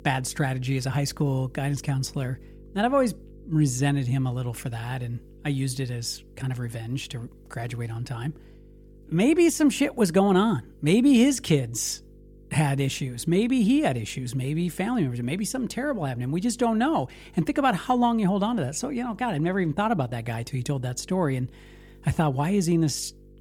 bad strategy as a high school guidance counselor. And I've always resented him a little for that. And I used it as kind of revenge to graduate on time. Maybe some shit was going on. Maybe his kids had issues. Maybe he had issues. Maybe family members. Maybe something terrible happened. And we just don't know. And think about how long you hold on to that. So, you know, God, I've never even thought about that guy until he told that story. And I thought, why is he in this